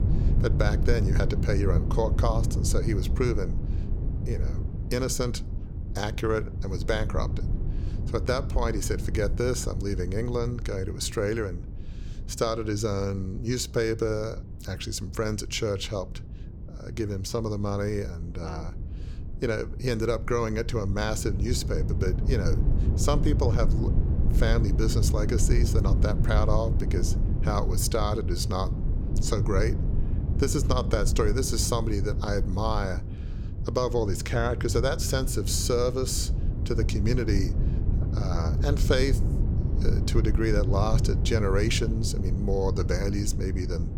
but back then you had to pay your own court costs and so he was proven you know innocent accurate and was bankrupted so at that point he said forget this i'm leaving england going to australia and started his own newspaper actually some friends at church helped uh, give him some of the money and yeah. uh, you know he ended up growing it to a massive newspaper but you know some people have family business legacies they're not that proud of because how it was started is not so great this is not that story this is somebody that i admire above all these characters so that sense of service to the community uh, and faith uh, to a degree that lasted generations. I mean, more the values maybe than